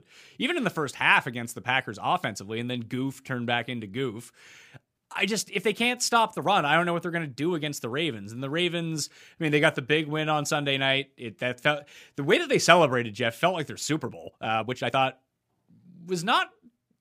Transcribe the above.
even in the first half against the Packers offensively, and then Goof turned back into Goof. I just if they can't stop the run, I don't know what they're going to do against the Ravens. And the Ravens, I mean, they got the big win on Sunday night. It that felt the way that they celebrated Jeff felt like their Super Bowl, uh, which I thought was not